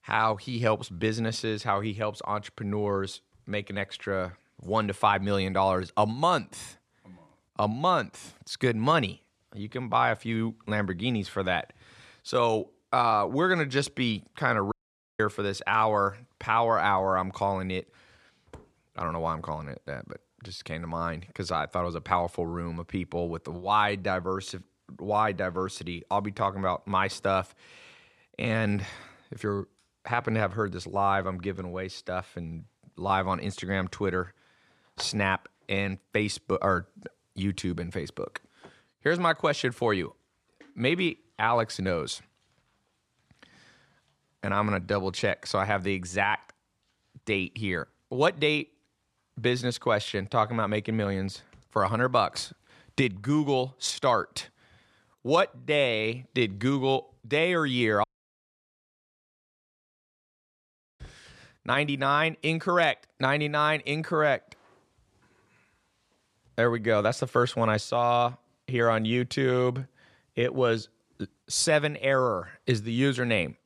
how he helps businesses, how he helps entrepreneurs make an extra one to five million dollars a month. A month. It's good money. You can buy a few Lamborghinis for that. So uh, we're going to just be kind of riffing here for this hour, power hour. I'm calling it, I don't know why I'm calling it that, but. Just came to mind because I thought it was a powerful room of people with the wide diverse wide diversity. I'll be talking about my stuff, and if you are happen to have heard this live, I'm giving away stuff and live on Instagram, Twitter, Snap, and Facebook or YouTube and Facebook. Here's my question for you: Maybe Alex knows, and I'm gonna double check so I have the exact date here. What date? Business question talking about making millions for a hundred bucks. Did Google start? What day did Google day or year? 99? Incorrect. 99 incorrect. There we go. That's the first one I saw here on YouTube. It was 7 error is the username.